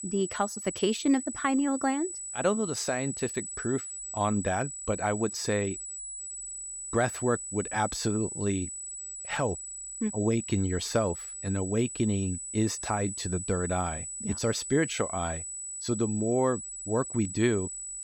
the calcification of the pineal gland? I don't know the scientific proof on that, but I would say. Breath work would absolutely help mm-hmm. awaken yourself. and awakening is tied to the third eye. Yeah. It's our spiritual eye. So the more work we do,